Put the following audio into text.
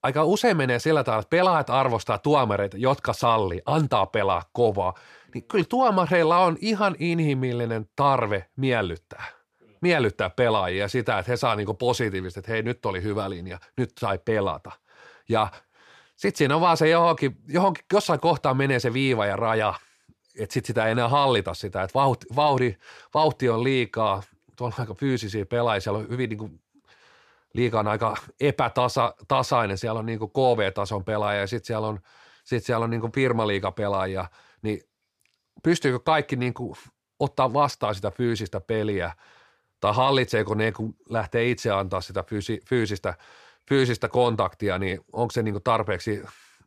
aika usein menee sillä tavalla, että pelaajat arvostaa tuomareita, jotka salli antaa pelaa kova, niin kyllä tuomareilla on ihan inhimillinen tarve miellyttää miellyttää pelaajia sitä, että he saa niinku positiivisesti, että hei nyt oli hyvä linja, nyt sai pelata. Ja sitten siinä on vaan se johonkin, johonkin, jossain kohtaa menee se viiva ja raja, että sit sitä ei enää hallita sitä, että vauhti, vauhti, on liikaa, tuolla on aika fyysisiä pelaajia, siellä on hyvin niinku liikaa aika epätasainen, epätasa, siellä on niinku KV-tason pelaajia ja sitten siellä on, sit siellä on niinku niin pystyykö kaikki niinku ottaa vastaan sitä fyysistä peliä, tai hallitseeko ne, kun lähtee itse antaa sitä fyysistä, fyysistä kontaktia, niin onko se niin tarpeeksi,